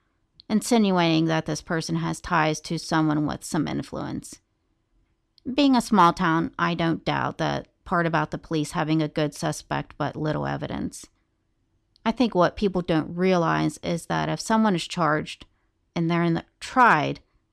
insinuating that this person has ties to someone with some influence. being a small town i don't doubt that part about the police having a good suspect but little evidence. I think what people don't realize is that if someone is charged and they're in the tried